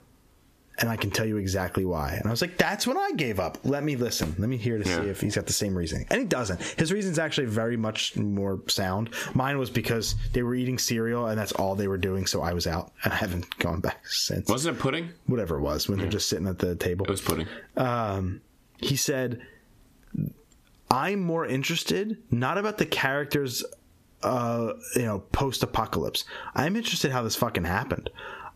and I can tell you exactly why. And I was like, That's when I gave up. Let me listen. Let me hear to yeah. see if he's got the same reason. And he doesn't. His reason is actually very much more sound. Mine was because they were eating cereal and that's all they were doing. So I was out and I haven't gone back since. Wasn't it pudding? Whatever it was when yeah. they're just sitting at the table. It was pudding um he said i'm more interested not about the characters uh you know post apocalypse i'm interested how this fucking happened